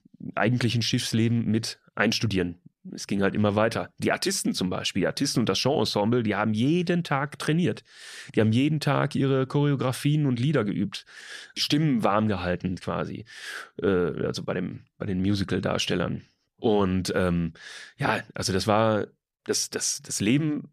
eigentlichen Schiffsleben mit einstudieren. Es ging halt immer weiter. Die Artisten zum Beispiel, die Artisten und das Show Ensemble, die haben jeden Tag trainiert. Die haben jeden Tag ihre Choreografien und Lieder geübt, die stimmen warm gehalten, quasi. Äh, also bei, dem, bei den Musical-Darstellern. Und ähm, ja, also das war das, das, das Leben